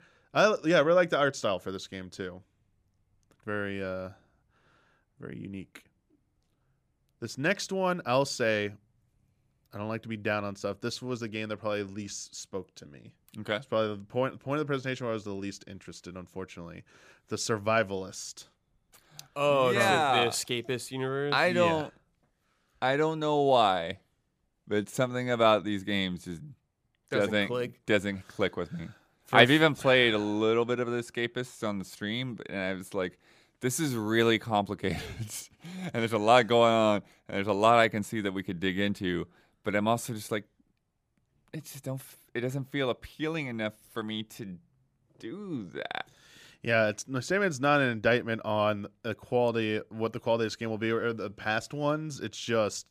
I, yeah, I really like the art style for this game, too. Very, uh... Very unique. This next one, I'll say... I don't like to be down on stuff. This was the game that probably least spoke to me. Okay, it's probably the point the point of the presentation where I was the least interested. Unfortunately, The Survivalist. Oh, yeah. no. the Escapist universe. I don't. Yeah. I don't know why, but something about these games just doesn't, doesn't click. Doesn't click with me. First, I've even played a little bit of The escapists on the stream, and I was like, "This is really complicated, and there's a lot going on, and there's a lot I can see that we could dig into." But I'm also just like it just don't f- it doesn't feel appealing enough for me to do that. Yeah, it's statement is not an indictment on the quality, what the quality of this game will be or the past ones. It's just